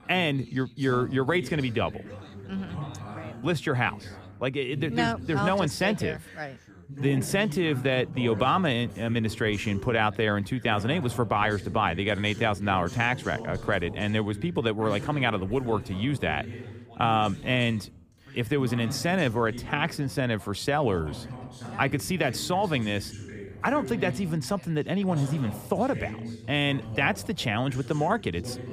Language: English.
and your your your rate's going to be double. Mm-hmm. Right. List your house. Like, it, it, there, no, there's there's I'll no incentive. Right. The incentive that the Obama administration put out there in 2008 was for buyers to buy. They got an $8,000 tax rec- credit, and there was people that were like coming out of the woodwork to use that. Um, and if there was an incentive or a tax incentive for sellers, yeah. I could see that solving this. I don't think that's even something that anyone has even thought about, and that's the challenge with the market. It's